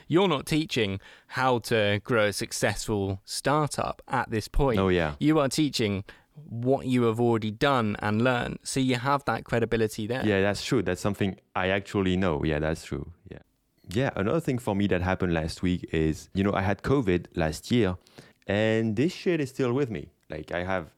You're not teaching how to grow a successful startup at this point. Oh yeah. You are teaching what you have already done and learned. So you have that credibility there. Yeah, that's true. That's something I actually know. Yeah, that's true. Yeah. Yeah. Another thing for me that happened last week is, you know, I had COVID last year, and this shit is still with me. Like I have,